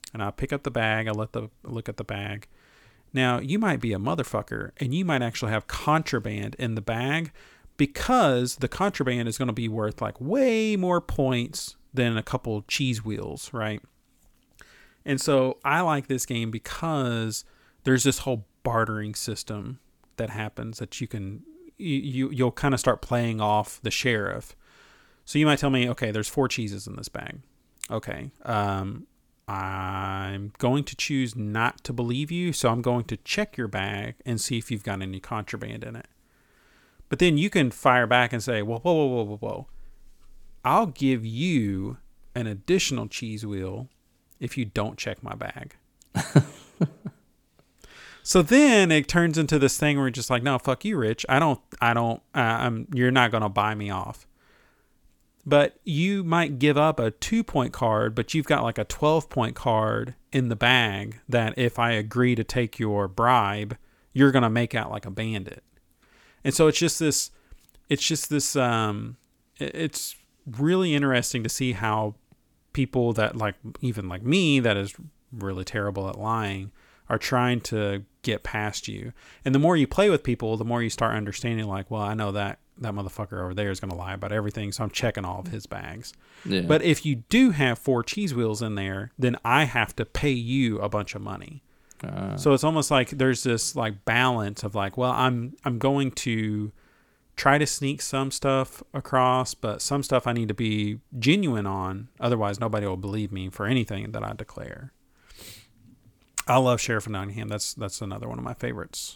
and i pick up the bag i let the look at the bag now you might be a motherfucker and you might actually have contraband in the bag because the contraband is going to be worth like way more points than a couple cheese wheels, right? And so I like this game because there's this whole bartering system that happens that you can you, you you'll kind of start playing off the sheriff. So you might tell me, "Okay, there's four cheeses in this bag." Okay. Um I'm going to choose not to believe you, so I'm going to check your bag and see if you've got any contraband in it. But then you can fire back and say, whoa, whoa, whoa, whoa, whoa, whoa. I'll give you an additional cheese wheel if you don't check my bag. so then it turns into this thing where you're just like, no, fuck you, Rich. I don't, I don't, uh, I'm, you're not going to buy me off. But you might give up a two point card, but you've got like a 12 point card in the bag that if I agree to take your bribe, you're going to make out like a bandit and so it's just this it's just this um it's really interesting to see how people that like even like me that is really terrible at lying are trying to get past you and the more you play with people the more you start understanding like well i know that that motherfucker over there is gonna lie about everything so i'm checking all of his bags. Yeah. but if you do have four cheese wheels in there then i have to pay you a bunch of money. Uh, so it's almost like there's this like balance of like well I'm I'm going to try to sneak some stuff across but some stuff I need to be genuine on otherwise nobody will believe me for anything that I declare. I love Sheriff Nottingham. That's that's another one of my favorites